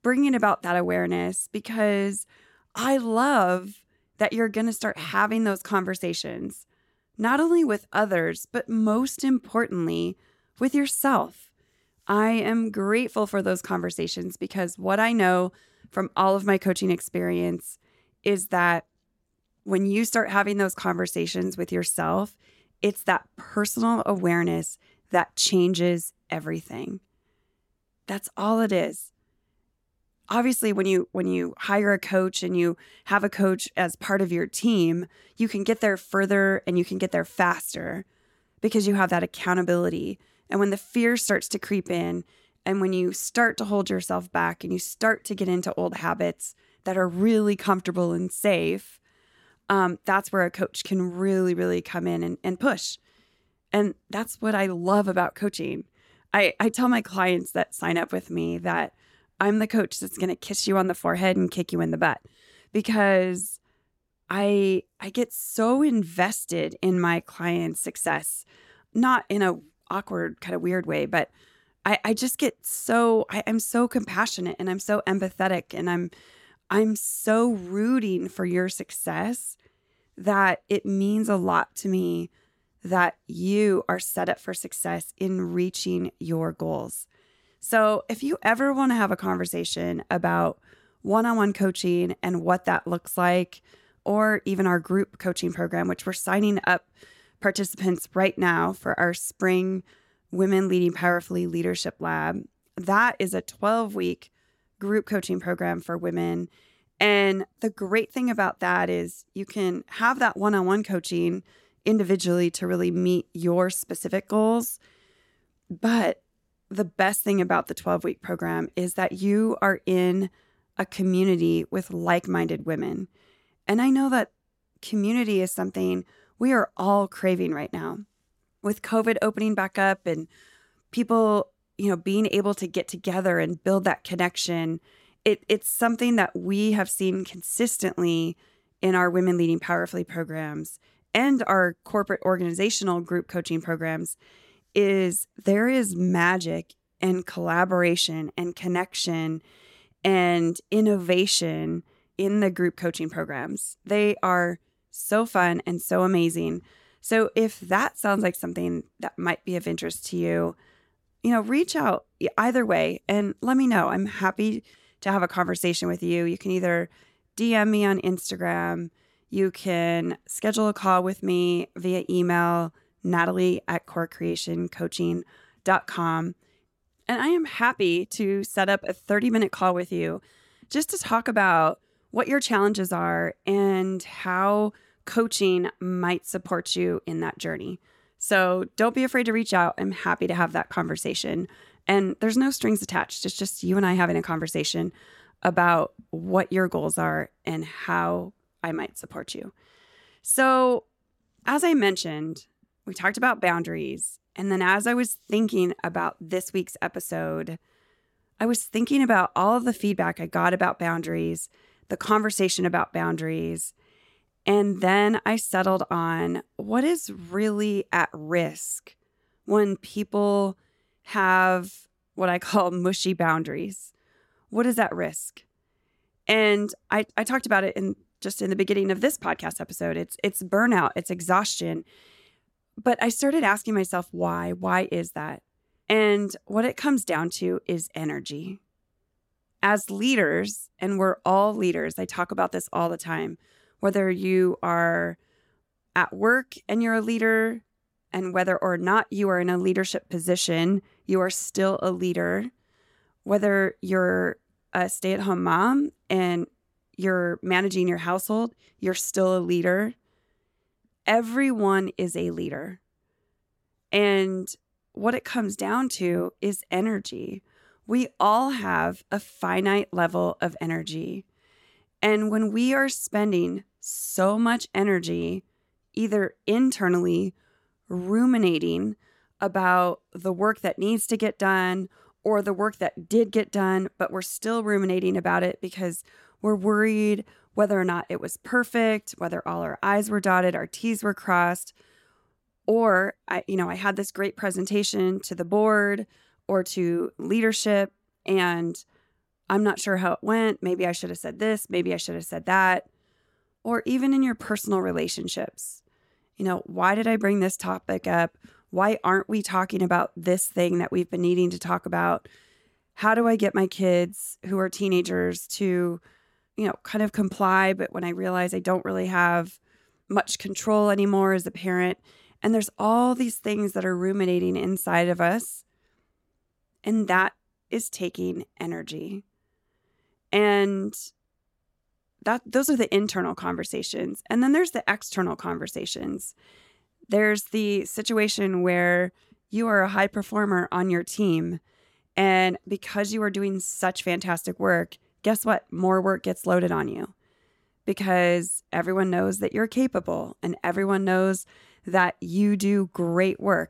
bringing about that awareness because i love that you're going to start having those conversations not only with others but most importantly with yourself i am grateful for those conversations because what i know from all of my coaching experience is that when you start having those conversations with yourself, it's that personal awareness that changes everything. That's all it is. Obviously, when you, when you hire a coach and you have a coach as part of your team, you can get there further and you can get there faster because you have that accountability. And when the fear starts to creep in, and when you start to hold yourself back and you start to get into old habits that are really comfortable and safe. Um, that's where a coach can really, really come in and, and push, and that's what I love about coaching. I I tell my clients that sign up with me that I'm the coach that's going to kiss you on the forehead and kick you in the butt, because I I get so invested in my client's success, not in a awkward kind of weird way, but I I just get so I, I'm so compassionate and I'm so empathetic and I'm. I'm so rooting for your success that it means a lot to me that you are set up for success in reaching your goals. So, if you ever want to have a conversation about one on one coaching and what that looks like, or even our group coaching program, which we're signing up participants right now for our spring Women Leading Powerfully Leadership Lab, that is a 12 week Group coaching program for women. And the great thing about that is you can have that one on one coaching individually to really meet your specific goals. But the best thing about the 12 week program is that you are in a community with like minded women. And I know that community is something we are all craving right now with COVID opening back up and people. You know, being able to get together and build that connection—it's it, something that we have seen consistently in our women leading powerfully programs and our corporate organizational group coaching programs. Is there is magic and collaboration and connection and innovation in the group coaching programs? They are so fun and so amazing. So, if that sounds like something that might be of interest to you. You know, reach out either way and let me know. I'm happy to have a conversation with you. You can either DM me on Instagram, you can schedule a call with me via email natalie at corecreationcoaching.com. And I am happy to set up a 30 minute call with you just to talk about what your challenges are and how coaching might support you in that journey. So, don't be afraid to reach out. I'm happy to have that conversation. And there's no strings attached. It's just you and I having a conversation about what your goals are and how I might support you. So, as I mentioned, we talked about boundaries. And then, as I was thinking about this week's episode, I was thinking about all of the feedback I got about boundaries, the conversation about boundaries. And then I settled on what is really at risk when people have what I call mushy boundaries? What is at risk? And I, I talked about it in just in the beginning of this podcast episode. It's it's burnout, it's exhaustion. But I started asking myself why? Why is that? And what it comes down to is energy. As leaders, and we're all leaders, I talk about this all the time. Whether you are at work and you're a leader, and whether or not you are in a leadership position, you are still a leader. Whether you're a stay at home mom and you're managing your household, you're still a leader. Everyone is a leader. And what it comes down to is energy. We all have a finite level of energy. And when we are spending, so much energy, either internally ruminating about the work that needs to get done or the work that did get done, but we're still ruminating about it because we're worried whether or not it was perfect, whether all our I's were dotted, our T's were crossed. Or, I, you know, I had this great presentation to the board or to leadership, and I'm not sure how it went. Maybe I should have said this, maybe I should have said that. Or even in your personal relationships. You know, why did I bring this topic up? Why aren't we talking about this thing that we've been needing to talk about? How do I get my kids who are teenagers to, you know, kind of comply? But when I realize I don't really have much control anymore as a parent, and there's all these things that are ruminating inside of us, and that is taking energy. And that, those are the internal conversations and then there's the external conversations there's the situation where you are a high performer on your team and because you are doing such fantastic work guess what more work gets loaded on you because everyone knows that you're capable and everyone knows that you do great